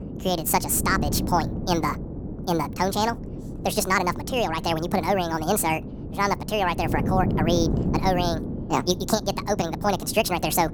created such a stoppage point in the in the tone channel. There's just not enough material right there when you put an o-ring on the insert. There's not enough material right there for a cork, a reed, an o-ring yeah, you you can't get the opening, the point of constriction right there. So